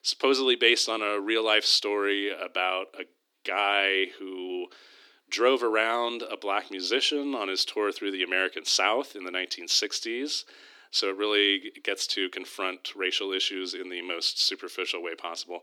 supposedly based on a real-life story about a guy who drove around a black musician on his tour through the American South in the 1960s. So it really gets to confront racial issues in the most superficial way possible.